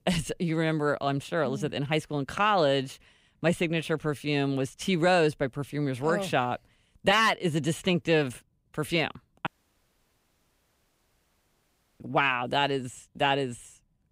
as you remember, I'm sure, Elizabeth, mm. in high school and college, my signature perfume was Tea Rose by Perfumers Workshop. Oh. That is a distinctive perfume. like, "Wow, that is that is